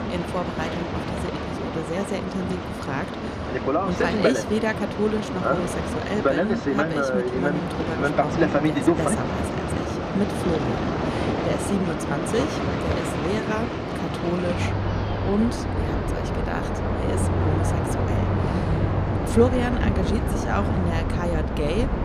in Vorbereitung auf diese Episode sehr, sehr intensiv gefragt. Und weil ich weder katholisch noch homosexuell bin, habe ich mit jemandem darüber gesprochen, der es besser weiß als ich. Mit Florian. Der ist 27, der ist Lehrer, katholisch und ihr habt es euch gedacht, er ist homosexuell. Florian engagiert sich auch in der KJG.